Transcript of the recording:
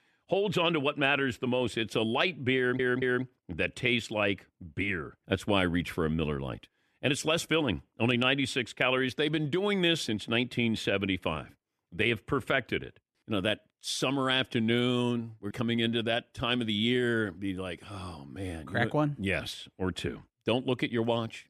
holds on to what matters the most it's a light beer that tastes like beer that's why i reach for a miller light and it's less filling only 96 calories they've been doing this since 1975 they have perfected it. You know that summer afternoon. We're coming into that time of the year. Be like, oh man, crack look, one, yes or two. Don't look at your watch.